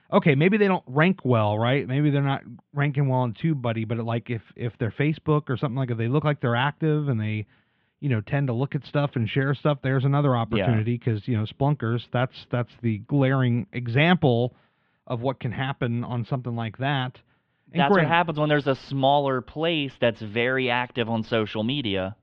okay, maybe they don't rank well, right? Maybe they're not ranking well on TubeBuddy, but it, like, if if they're Facebook or something like, if they look like they're active and they, you know, tend to look at stuff and share stuff, there's another opportunity. Because yeah. you know, Splunkers, that's that's the glaring example of what can happen on something like that. And that's Gordon, what happens when there's a smaller place that's very active on social media